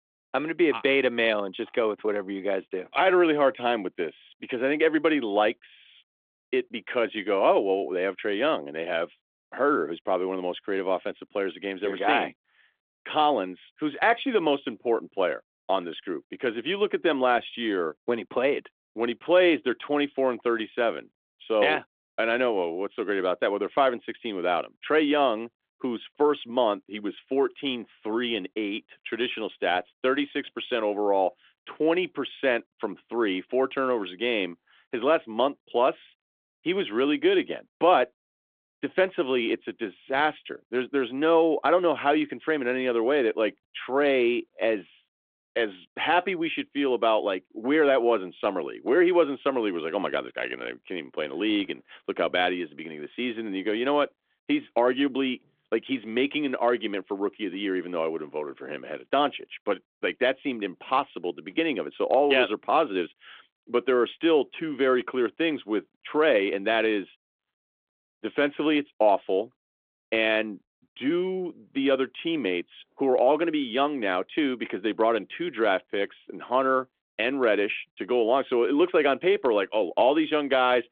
I'm gonna be a beta I, male and just go with whatever you guys do. I had a really hard time with this because I think everybody likes it because you go, Oh, well, they have Trey Young and they have Herter, who's probably one of the most creative offensive players the game's Good ever guy. seen. Collins, who's actually the most important player on this group, because if you look at them last year. When he played. When he plays, they're twenty four and thirty seven. So yeah and i know what's so great about that well they're 5 and 16 without him trey young whose first month he was 14 three and eight traditional stats 36% overall 20% from three four turnovers a game his last month plus he was really good again but defensively it's a disaster there's, there's no i don't know how you can frame it any other way that like trey as as happy we should feel about like where that was in summer league, where he was in summer league was like, oh my god, this guy can't even play in a league, and look how bad he is at the beginning of the season. And you go, you know what? He's arguably like he's making an argument for rookie of the year, even though I would have voted for him ahead of Doncic. But like that seemed impossible at the beginning of it. So all of yeah. those are positives, but there are still two very clear things with Trey, and that is defensively, it's awful, and. Do the other teammates who are all going to be young now, too, because they brought in two draft picks and Hunter and Reddish to go along? So it looks like on paper, like, oh, all these young guys,